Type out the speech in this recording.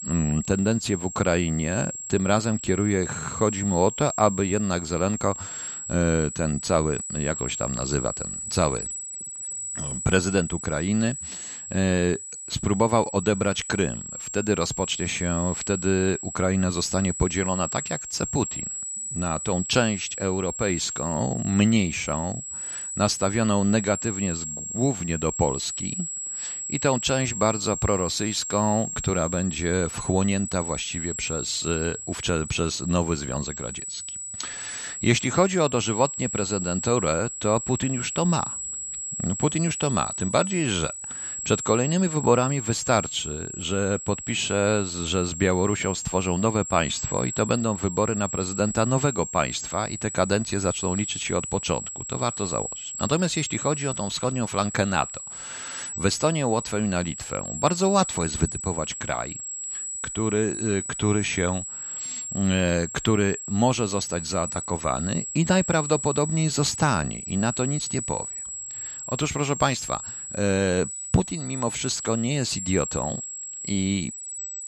tendencje w Ukrainie. Tym razem kieruje, chodzi mu o to, aby jednak Zelenko, ten cały, jakoś tam nazywa ten cały prezydent Ukrainy, spróbował odebrać Krym. Wtedy rozpocznie się, wtedy Ukraina zostanie podzielona tak, jak chce Putin. Na tą część europejską, mniejszą, nastawioną negatywnie z, głównie do Polski, i tą część bardzo prorosyjską, która będzie wchłonięta właściwie przez, ówcze, przez nowy Związek Radziecki. Jeśli chodzi o dożywotnie prezydenturę, to Putin już to ma. Putin już to ma. Tym bardziej, że przed kolejnymi wyborami wystarczy, że podpisze, że z Białorusią stworzą nowe państwo i to będą wybory na prezydenta nowego państwa i te kadencje zaczną liczyć się od początku. To warto założyć. Natomiast jeśli chodzi o tą wschodnią flankę NATO, w Estonię Łotwę i na Litwę, bardzo łatwo jest wytypować kraj, który, który, się, który może zostać zaatakowany i najprawdopodobniej zostanie i na to nic nie powie. Otóż, proszę państwa, Putin mimo wszystko nie jest idiotą i